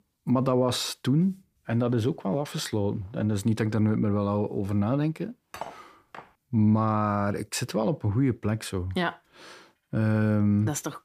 maar dat was toen. En dat is ook wel afgesloten. En dat is niet dat ik daar nu meer over nadenken... Maar ik zit wel op een goede plek, zo. Ja. Um, dat is toch